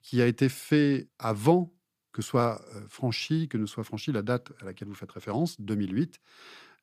qui a été fait avant que soit franchi, que ne soit franchie la date à laquelle vous faites référence, 2008.